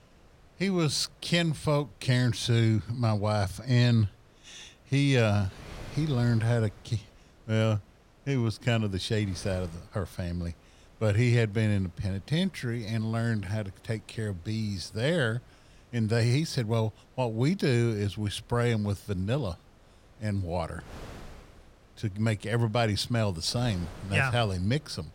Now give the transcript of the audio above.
He was kinfolk Karen Sue, my wife, and he uh, he learned how to ki- well he was kind of the shady side of the, her family but he had been in a penitentiary and learned how to take care of bees there and they he said well what we do is we spray them with vanilla and water to make everybody smell the same and that's yeah. how they mix them